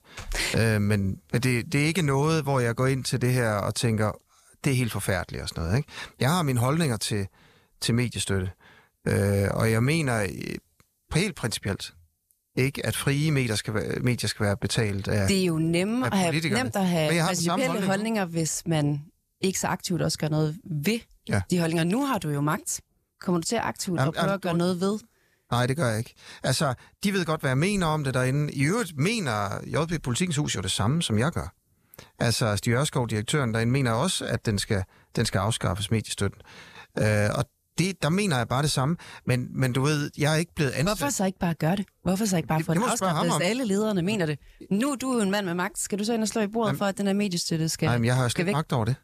Øh, men det, det er ikke noget, hvor jeg går ind til det her og tænker, det er helt forfærdeligt og sådan noget. Ikke? Jeg har mine holdninger til, til mediestøtte, støtte. Øh, og jeg mener på helt principielt ikke, at frie medier skal være, medier skal være betalt af. Det er jo nemme at have nemt at have principielle altså holdninger. holdninger, hvis man ikke så aktivt også gør noget ved ja. de holdninger. Nu har du jo magt. Kommer du til aktivt jamen, og jamen, jamen, at gøre du... noget ved? Nej, det gør jeg ikke. Altså, de ved godt, hvad jeg mener om det derinde. I øvrigt mener J.P. Politikens Hus jo det samme, som jeg gør. Altså, Stig direktøren derinde, mener også, at den skal, den skal afskaffes mediestøtten. Øh, og det, der mener jeg bare det samme. Men, men du ved, jeg er ikke blevet ansat. Hvorfor så ikke bare gøre det? Hvorfor så ikke bare få det, det afskaffet, hvis alle lederne mener det? Nu du er du jo en mand med magt. Skal du så ind og slå i bordet Jamen, for, at den her mediestøtte skal Nej, men jeg har ikke magt væk. over det.